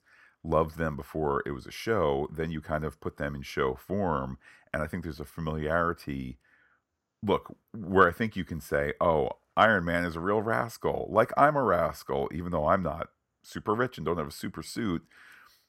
loved them before it was a show. Then you kind of put them in show form. And I think there's a familiarity, look, where I think you can say, Oh, Iron Man is a real rascal. Like I'm a rascal, even though I'm not super rich and don't have a super suit.